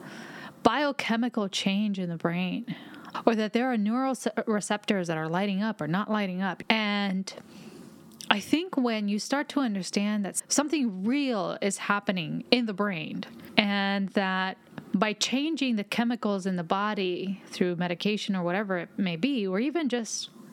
biochemical change in the brain or that there are neural receptors that are lighting up or not lighting up. And I think when you start to understand that something real is happening in the brain, and that by changing the chemicals in the body through medication or whatever it may be, or even just